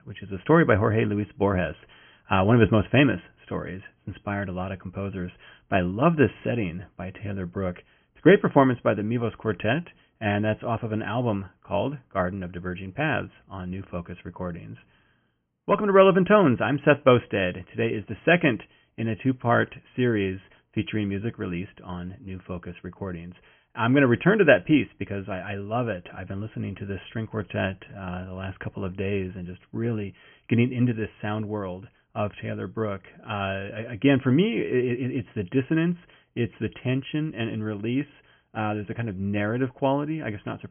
which is a story by Jorge Luis Borges. Uh, one of his most famous stories, it's inspired a lot of composers. But I love this setting by Taylor Brooke. It's a great performance by the Mivos Quartet, and that's off of an album called Garden of Diverging Paths on New Focus Recordings. Welcome to Relevant Tones. I'm Seth bosted. Today is the second in a two-part series featuring music released on New Focus Recordings. I'm going to return to that piece because I, I love it. I've been listening to this string quartet uh, the last couple of days and just really getting into this sound world of Taylor Brooke. Uh, again, for me, it, it, it's the dissonance, it's the tension, and in release, uh, there's a kind of narrative quality. I guess not